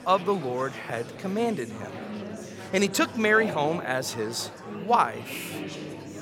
of the Lord had commanded him. And he took Mary home as his wife.